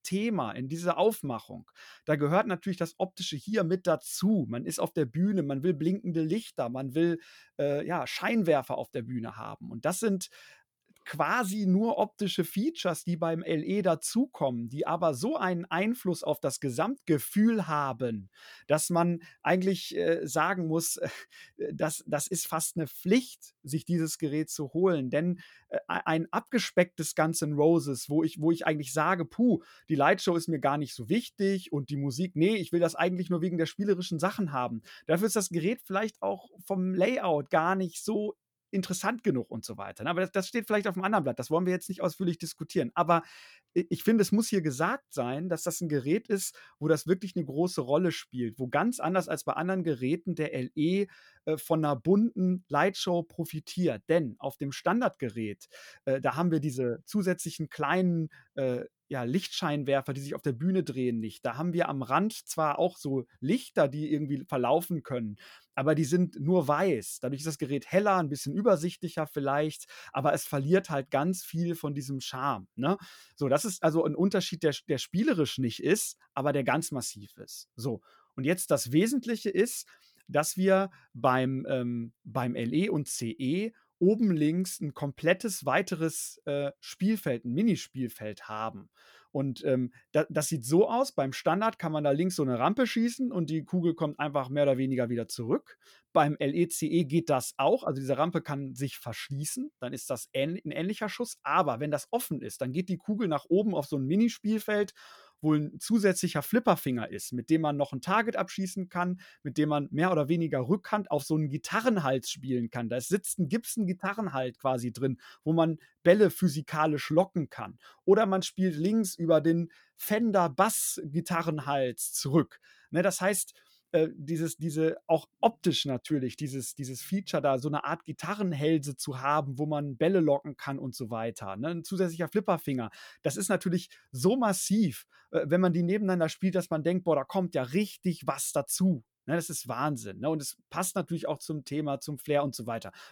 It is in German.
Thema, in diese Aufmachung, da gehört natürlich das optische hier mit dazu. Man ist auf der Bühne, man will blinkende Lichter, man will äh, ja, Scheinwerfer auf der Bühne haben und das sind Quasi nur optische Features, die beim LE dazukommen, die aber so einen Einfluss auf das Gesamtgefühl haben, dass man eigentlich äh, sagen muss, äh, das, das ist fast eine Pflicht, sich dieses Gerät zu holen. Denn äh, ein abgespecktes ganzen Roses, wo ich wo ich eigentlich sage, puh, die Lightshow ist mir gar nicht so wichtig und die Musik, nee, ich will das eigentlich nur wegen der spielerischen Sachen haben. Dafür ist das Gerät vielleicht auch vom Layout gar nicht so. Interessant genug und so weiter. Aber das, das steht vielleicht auf einem anderen Blatt. Das wollen wir jetzt nicht ausführlich diskutieren. Aber ich finde, es muss hier gesagt sein, dass das ein Gerät ist, wo das wirklich eine große Rolle spielt, wo ganz anders als bei anderen Geräten der LE äh, von einer bunten Lightshow profitiert. Denn auf dem Standardgerät, äh, da haben wir diese zusätzlichen kleinen äh, ja lichtscheinwerfer die sich auf der bühne drehen nicht da haben wir am rand zwar auch so lichter die irgendwie verlaufen können aber die sind nur weiß dadurch ist das gerät heller ein bisschen übersichtlicher vielleicht aber es verliert halt ganz viel von diesem charme. Ne? so das ist also ein unterschied der, der spielerisch nicht ist aber der ganz massiv ist. so und jetzt das wesentliche ist dass wir beim, ähm, beim le und ce oben links ein komplettes weiteres äh, Spielfeld, ein Minispielfeld haben. Und ähm, da, das sieht so aus. Beim Standard kann man da links so eine Rampe schießen und die Kugel kommt einfach mehr oder weniger wieder zurück. Beim LECE geht das auch. Also diese Rampe kann sich verschließen, dann ist das ein, ein ähnlicher Schuss. Aber wenn das offen ist, dann geht die Kugel nach oben auf so ein Minispielfeld. Wohl ein zusätzlicher Flipperfinger ist, mit dem man noch ein Target abschießen kann, mit dem man mehr oder weniger rückhand auf so einen Gitarrenhals spielen kann. Da sitzt ein Gipsen-Gitarrenhalt quasi drin, wo man Bälle physikalisch locken kann. Oder man spielt links über den Fender-Bass-Gitarrenhals zurück. Ne, das heißt, dieses, diese auch optisch natürlich, dieses, dieses Feature da, so eine Art Gitarrenhälse zu haben, wo man Bälle locken kann und so weiter. Ne? Ein zusätzlicher Flipperfinger, das ist natürlich so massiv, wenn man die nebeneinander spielt, dass man denkt, boah, da kommt ja richtig was dazu. Ne, das ist Wahnsinn. Ne? Und es passt natürlich auch zum Thema, zum Flair und so weiter.